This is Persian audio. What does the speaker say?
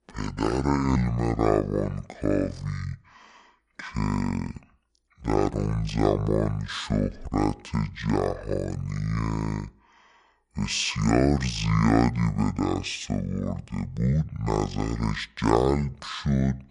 پدر علم روانکاوی که در اون زمان شهرت جهانی بسیار زیادی به دست آورده بود نظرش جلب شد